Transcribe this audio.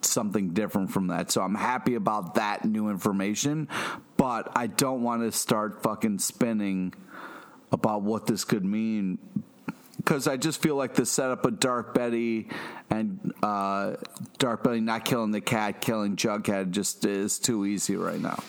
something different from that so i'm happy about that new information but i don't want to start fucking spinning about what this could mean because I just feel like the setup of Dark Betty and uh, Dark Betty not killing the cat, killing Jughead, just is too easy right now.